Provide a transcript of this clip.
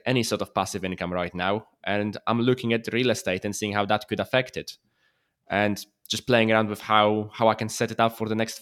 any sort of passive income right now. And I'm looking at real estate and seeing how that could affect it, and just playing around with how how I can set it up for the next